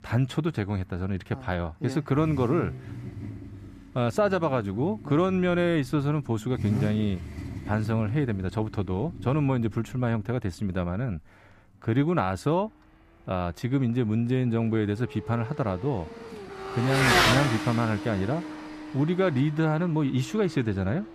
단초도 제공했다 저는 이렇게 아, 봐요. 그래서 예. 그런 거를 아 싸잡아 가지고 네. 그런 면에 있어서는 보수가 굉장히 반성을 해야 됩니다. 저부터도. 저는 뭐 이제 불출마 형태가 됐습니다만은 그리고 나서 아 지금 이제 문재인 정부에 대해서 비판을 하더라도 그냥 그냥 비판만 할게 아니라 우리가 리드하는 뭐 이슈가 있어야 되잖아요.